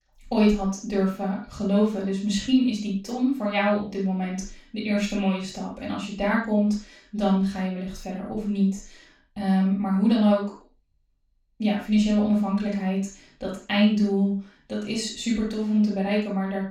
ooit had durven geloven. Dus misschien is die ton voor jou op dit moment de eerste mooie stap. En als je daar komt, dan ga je wellicht verder of niet. Um, maar hoe dan ook. Ja, financiële onafhankelijkheid. Dat einddoel, dat is super tof om te bereiken. Maar